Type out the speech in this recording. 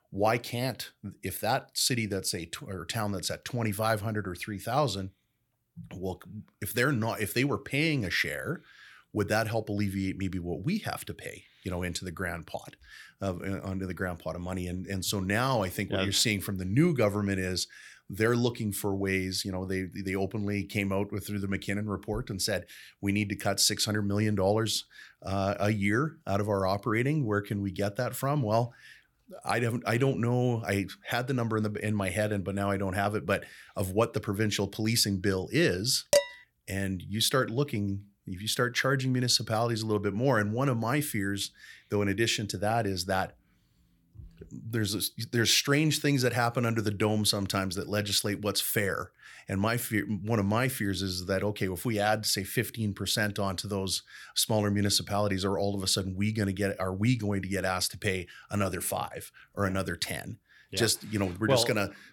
why can't if that city that's a t- or town that's at 2500 or 3000 well if they're not if they were paying a share would that help alleviate maybe what we have to pay you know into the grand pot of into uh, the grand pot of money and and so now i think yeah. what you're seeing from the new government is they're looking for ways you know they they openly came out with through the McKinnon report and said we need to cut 600 million dollars uh, a year out of our operating where can we get that from well i don't i don't know i had the number in the in my head and but now i don't have it but of what the provincial policing bill is and you start looking if you start charging municipalities a little bit more and one of my fears though in addition to that is that there's a, there's strange things that happen under the dome sometimes that legislate what's fair. And my fear, one of my fears, is that okay, if we add say 15 percent onto those smaller municipalities, are all of a sudden we going to get? Are we going to get asked to pay another five or another 10? Yeah. Just you know, we're well, just gonna